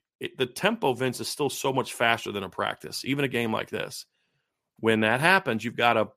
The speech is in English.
it, the tempo Vince, is still so much faster than a practice even a game like this when that happens you've got to